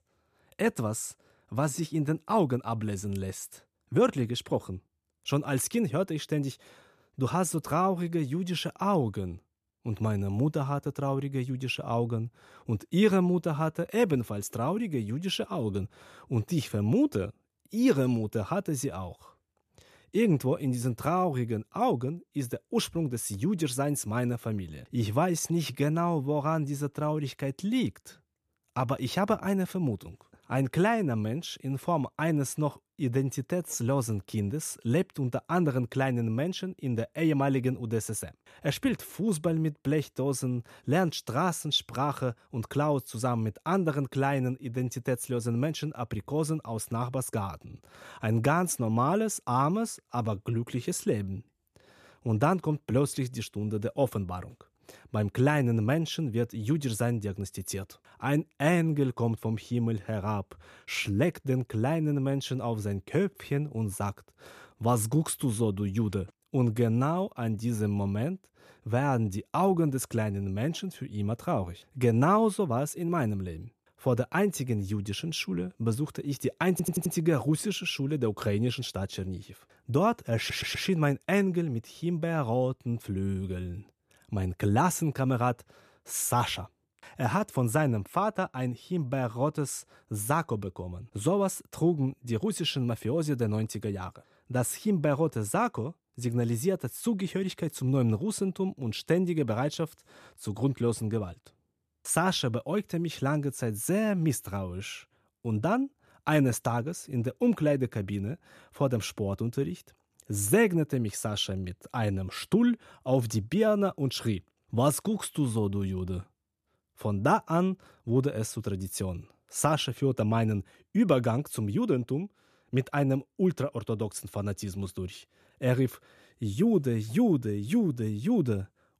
Etwas was sich in den Augen ablesen lässt. Wörtlich gesprochen, schon als Kind hörte ich ständig: Du hast so traurige jüdische Augen. Und meine Mutter hatte traurige jüdische Augen. Und ihre Mutter hatte ebenfalls traurige jüdische Augen. Und ich vermute, ihre Mutter hatte sie auch. Irgendwo in diesen traurigen Augen ist der Ursprung des Jüdischseins meiner Familie. Ich weiß nicht genau, woran diese Traurigkeit liegt, aber ich habe eine Vermutung. Ein kleiner Mensch in Form eines noch identitätslosen Kindes lebt unter anderen kleinen Menschen in der ehemaligen UdSSM. Er spielt Fußball mit Blechdosen, lernt Straßensprache und klaut zusammen mit anderen kleinen identitätslosen Menschen Aprikosen aus Nachbarsgarten. Ein ganz normales, armes, aber glückliches Leben. Und dann kommt plötzlich die Stunde der Offenbarung. Beim kleinen Menschen wird jüdisch sein diagnostiziert. Ein Engel kommt vom Himmel herab, schlägt den kleinen Menschen auf sein Köpfchen und sagt: Was guckst du so, du Jude? Und genau an diesem Moment werden die Augen des kleinen Menschen für immer traurig. Genauso war es in meinem Leben. Vor der einzigen jüdischen Schule besuchte ich die einzige russische Schule der ukrainischen Stadt Tschernichiv. Dort erschien mein Engel mit himbeerroten Flügeln mein klassenkamerad Sascha er hat von seinem vater ein himbeerrotes sako bekommen so was trugen die russischen Mafiosi der 90er jahre das himbeerrote sako signalisierte zugehörigkeit zum neuen russentum und ständige bereitschaft zur grundlosen gewalt sascha beäugte mich lange zeit sehr misstrauisch und dann eines tages in der umkleidekabine vor dem sportunterricht Segnete mich Sascha mit einem Stuhl auf die Birne und schrie: Was guckst du so, du Jude? Von da an wurde es zur Tradition. Sascha führte meinen Übergang zum Judentum mit einem ultraorthodoxen Fanatismus durch. Er rief: Jude, Jude, Jude, Jude